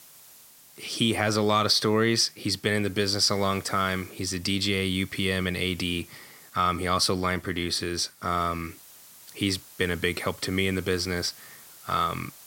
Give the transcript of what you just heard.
he has a lot of stories. He's been in the business a long time. He's a DJ, UPM, and AD. Um, he also line produces. Um, he's been a big help to me in the business. Um,